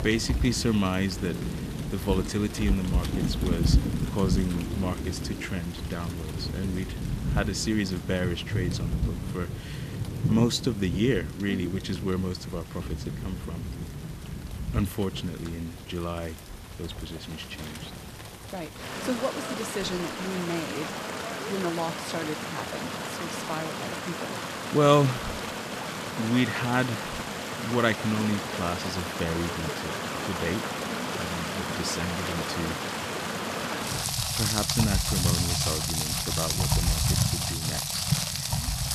basically surmised that the volatility in the markets was causing markets to trend downwards, and we'd had a series of bearish trades on the book for. Most of the year, really, mm-hmm. which is where most of our profits had come from. Unfortunately, in July, those positions changed. Right. So, what was the decision that you made when the loss started to happen? It sort of spiraled out of control. Well, we'd had what I can only class as a very heated debate mm-hmm. um, that descended into perhaps an acrimonious argument about what the markets would do next. Mm-hmm.